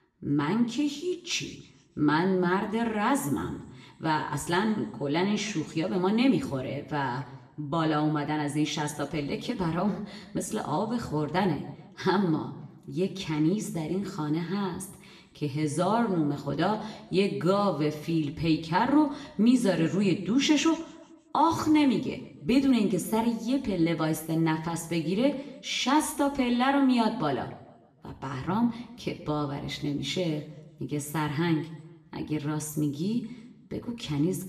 من که هیچی من مرد رزمم و اصلا کلا این شوخیا به ما نمیخوره و بالا اومدن از این شستا پله که برام مثل آب خوردنه اما یه کنیز در این خانه هست که هزار نوم خدا یه گاو فیل پیکر رو میذاره روی دوشش و آخ نمیگه بدون اینکه سر یه پله وایست نفس بگیره شست تا پله رو میاد بالا و بهرام که باورش نمیشه میگه سرهنگ اگه راست میگی بگو کنیز